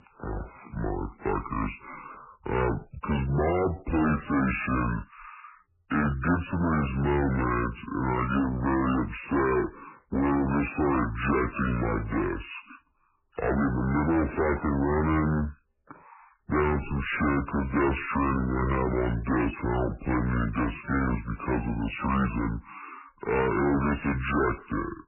oh, motherfuckers. Because uh, my PlayStation, it gets in these moments and I get very upset where it'll just start ejecting my disc. I'll be in the middle of fucking running down some shit because Death Stranding I have on disc. I don't play many disc games because of this reason. Uh, it'll just eject it.